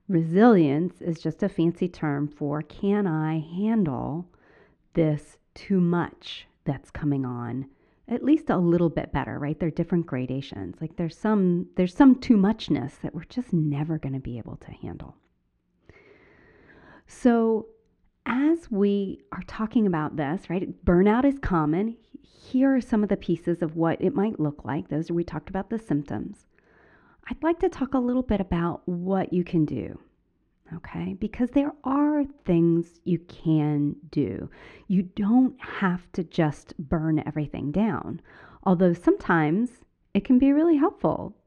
Resilience is just a fancy term for can I handle this too much? that's coming on at least a little bit better right they're different gradations like there's some there's some too muchness that we're just never going to be able to handle so as we are talking about this right burnout is common here are some of the pieces of what it might look like those are we talked about the symptoms i'd like to talk a little bit about what you can do Okay, because there are things you can do. You don't have to just burn everything down. Although sometimes it can be really helpful